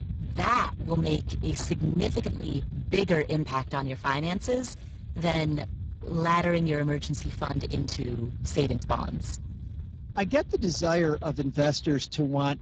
that will make a significantly bigger impact on your finances than laddering your emergency fund into savings bonds I get the desire of investors to want